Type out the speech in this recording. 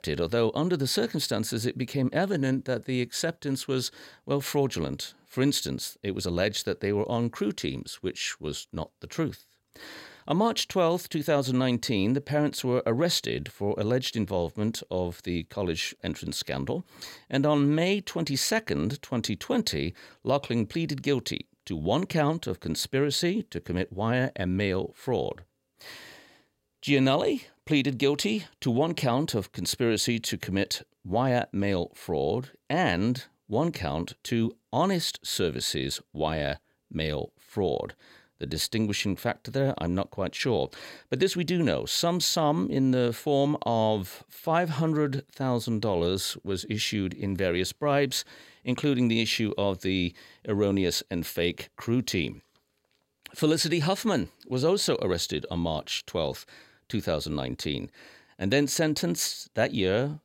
Although under the circumstances, it became evident that the acceptance was well fraudulent. For instance, it was alleged that they were on crew teams, which was not the truth. On March 12, 2019, the parents were arrested for alleged involvement of the college entrance scandal, and on May 22, 2020, Lachling pleaded guilty to one count of conspiracy to commit wire and mail fraud Giannulli pleaded guilty to one count of conspiracy to commit wire mail fraud and one count to honest services wire mail fraud the distinguishing factor there, I'm not quite sure. But this we do know some sum in the form of $500,000 was issued in various bribes, including the issue of the erroneous and fake crew team. Felicity Huffman was also arrested on March 12, 2019. And then sentenced that year,